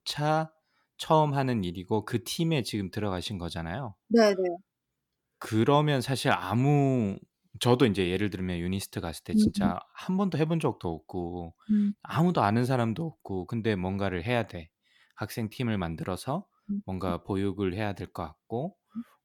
처음 하는 일이고, 그 팀에 지금 들어가신 거잖아요. 네, 네. 그러면 사실 아무 저도 이제 예를 들면 유니스트 갔을 때 진짜 한 번도 해본 적도 없고 음. 아무도 아는 사람도 없고 근데 뭔가를 해야 돼. 학생 팀을 만들어서 뭔가 보육을 해야 될것 같고